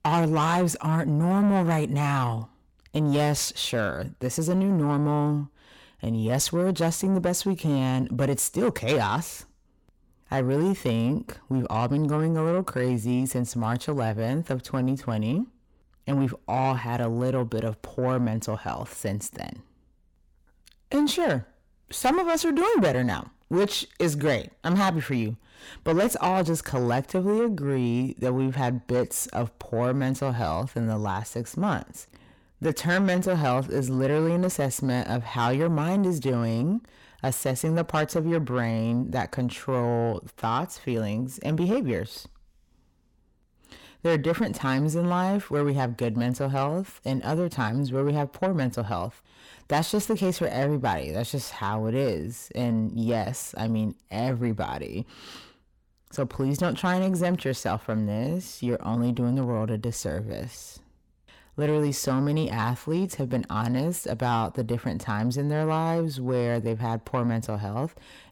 Our lives aren't normal right now. And yes, sure. This is a new normal. And yes, we're adjusting the best we can, but it's still chaos. I really think we've all been going a little crazy since March 11th of 2020, and we've all had a little bit of poor mental health since then. And sure, some of us are doing better now, which is great. I'm happy for you. But let's all just collectively agree that we've had bits of poor mental health in the last six months. The term mental health is literally an assessment of how your mind is doing, assessing the parts of your brain that control thoughts, feelings, and behaviors. There are different times in life where we have good mental health and other times where we have poor mental health. That's just the case for everybody. That's just how it is. And yes, I mean everybody. So please don't try and exempt yourself from this. You're only doing the world a disservice. Literally so many athletes have been honest about the different times in their lives where they've had poor mental health